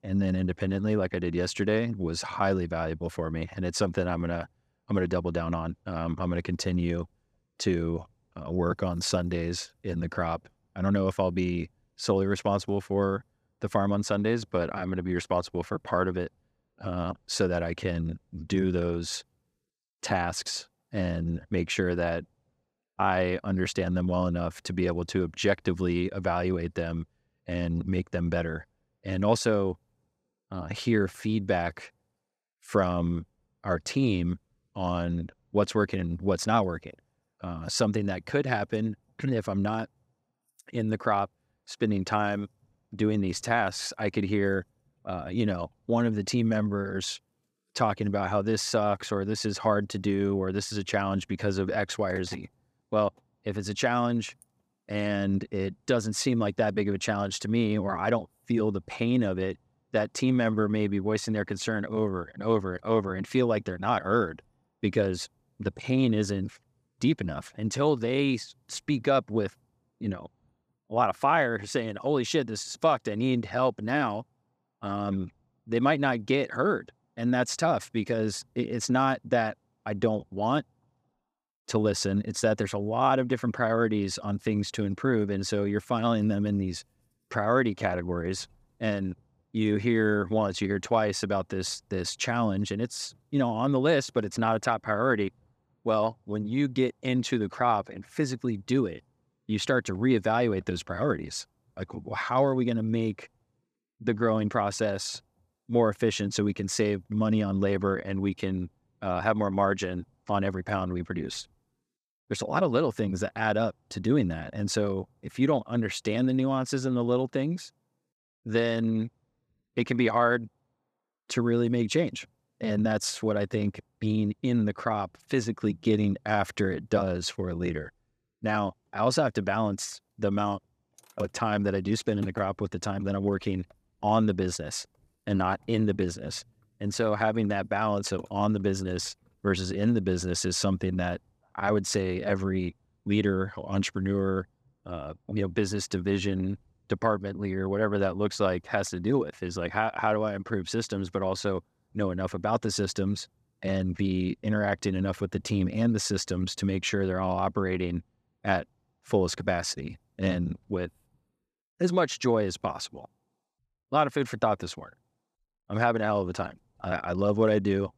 and then independently like i did yesterday was highly valuable for me and it's something i'm gonna i'm gonna double down on um, i'm gonna continue to Work on Sundays in the crop. I don't know if I'll be solely responsible for the farm on Sundays, but I'm going to be responsible for part of it uh, so that I can do those tasks and make sure that I understand them well enough to be able to objectively evaluate them and make them better. And also uh, hear feedback from our team on what's working and what's not working. Uh, something that could happen if I'm not in the crop spending time doing these tasks, I could hear, uh, you know, one of the team members talking about how this sucks or this is hard to do or this is a challenge because of X, Y, or Z. Well, if it's a challenge and it doesn't seem like that big of a challenge to me or I don't feel the pain of it, that team member may be voicing their concern over and over and over and feel like they're not heard because the pain isn't deep enough until they speak up with, you know, a lot of fire saying, holy shit, this is fucked. I need help now. Um, they might not get heard and that's tough because it's not that I don't want to listen. It's that there's a lot of different priorities on things to improve. And so you're filing them in these priority categories and you hear once you hear twice about this, this challenge and it's, you know, on the list, but it's not a top priority. Well, when you get into the crop and physically do it, you start to reevaluate those priorities. Like, well, how are we going to make the growing process more efficient so we can save money on labor and we can uh, have more margin on every pound we produce? There's a lot of little things that add up to doing that. And so, if you don't understand the nuances and the little things, then it can be hard to really make change. And that's what I think being in the crop, physically getting after it does for a leader. Now, I also have to balance the amount of time that I do spend in the crop with the time that I'm working on the business and not in the business. And so having that balance of on the business versus in the business is something that I would say every leader, or entrepreneur, uh, you know, business division, department leader, whatever that looks like has to do with is like, how, how do I improve systems, but also Know enough about the systems and be interacting enough with the team and the systems to make sure they're all operating at fullest capacity and with as much joy as possible. A lot of food for thought this morning. I'm having a hell of a time. I, I love what I do.